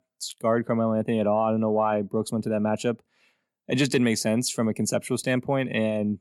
guard Carmelo Anthony at all. I don't know why Brooks went to that matchup. It just didn't make sense from a conceptual standpoint, and,